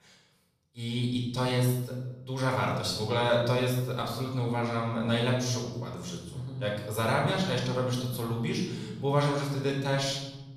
I, I to jest duża wartość. W ogóle to jest absolutnie uważam najlepszy układ w życiu. Mhm. Jak zarabiasz, a jeszcze robisz to, co lubisz, mhm. bo uważam, że wtedy też,